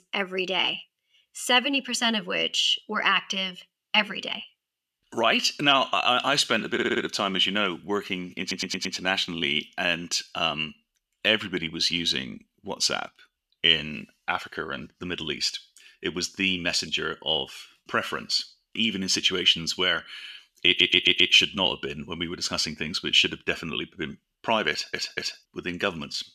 every day, 70% of which were active every day. Right now, I spent a bit of time, as you know, working internationally, and um, everybody was using WhatsApp in Africa and the Middle East. It was the messenger of preference, even in situations where it should not have been. When we were discussing things which should have definitely been private within governments,